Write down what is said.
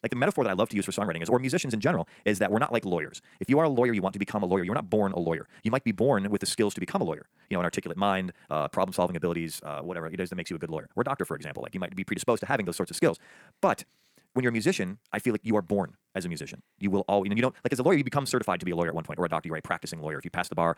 like the metaphor that i love to use for songwriting is or musicians in general is that we're not like lawyers if you are a lawyer you want to become a lawyer you're not born a lawyer you might be born with the skills to become a lawyer you know an articulate mind uh, problem solving abilities uh, whatever it is that makes you a good lawyer or a doctor for example like you might be predisposed to having those sorts of skills but when you're a musician i feel like you are born as a musician you will always, and you don't like as a lawyer. You become certified to be a lawyer at one point, or a doctor. You are a practicing lawyer if you pass the bar.